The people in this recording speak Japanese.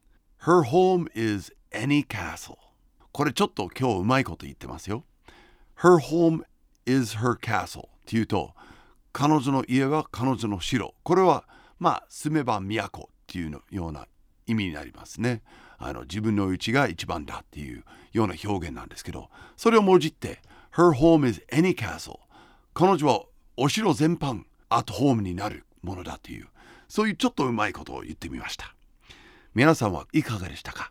her home is any castle」これちょっと今日うまいこと言ってますよ「her home is her castle」っていうと彼女の家は彼女の城これはまあ住めば都っていうような意味になりますねあの自分の家が一番だっていうような表現なんですけどそれをもじって Her home is any castle 彼女はお城全般アットホームになるものだというそういうちょっとうまいことを言ってみました皆さんはいかがでしたか